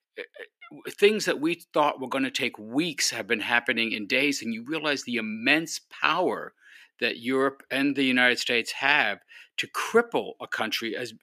things that we thought were going to take weeks have been happening in days, and you realize the immense power that Europe and the United States have to cripple a country as